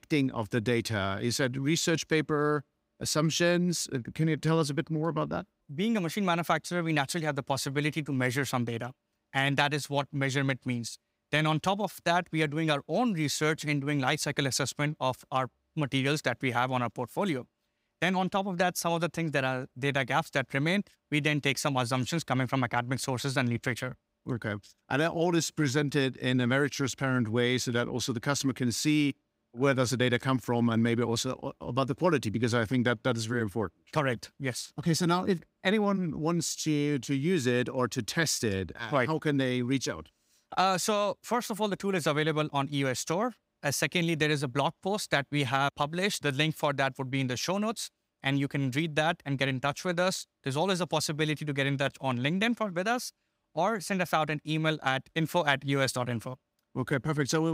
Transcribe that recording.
of the data is that research paper assumptions can you tell us a bit more about that being a machine manufacturer we naturally have the possibility to measure some data and that is what measurement means then on top of that we are doing our own research and doing life cycle assessment of our materials that we have on our portfolio then on top of that some of the things that are data gaps that remain we then take some assumptions coming from academic sources and literature Okay, and all this presented in a very transparent way so that also the customer can see where does the data come from and maybe also about the quality because I think that that is very important. Correct, yes. Okay, so now if anyone wants to, to use it or to test it, right. how can they reach out? Uh, so first of all, the tool is available on EOS Store. Uh, secondly, there is a blog post that we have published. The link for that would be in the show notes and you can read that and get in touch with us. There's always a possibility to get in touch on LinkedIn for, with us. Or send us out an email at info at us.info. Okay, perfect. So we